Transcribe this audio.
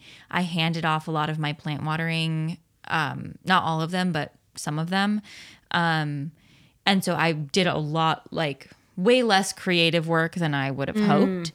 I handed off a lot of my plant watering, um, not all of them, but some of them. Um, and so I did a lot like, Way less creative work than I would have hoped.